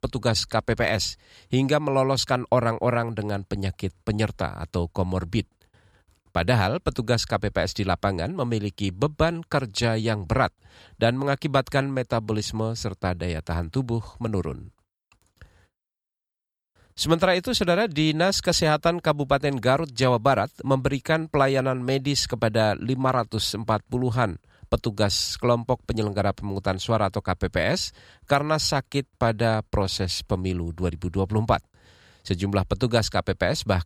petugas KPPS hingga meloloskan orang-orang dengan penyakit penyerta atau komorbid. Padahal, petugas KPPS di lapangan memiliki beban kerja yang berat dan mengakibatkan metabolisme serta daya tahan tubuh menurun. Sementara itu, saudara Dinas Kesehatan Kabupaten Garut Jawa Barat memberikan pelayanan medis kepada 540-an petugas kelompok penyelenggara pemungutan suara atau KPPS karena sakit pada proses pemilu 2024. Sejumlah petugas KPPS